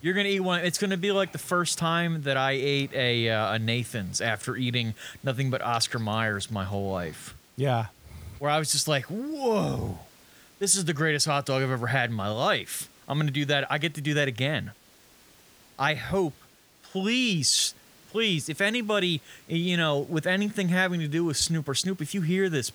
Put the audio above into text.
you're going to eat one it's going to be like the first time that i ate a uh, a nathans after eating nothing but oscar Myers my whole life yeah where i was just like whoa this is the greatest hot dog i've ever had in my life i'm going to do that i get to do that again i hope please please if anybody you know with anything having to do with snoop or snoop if you hear this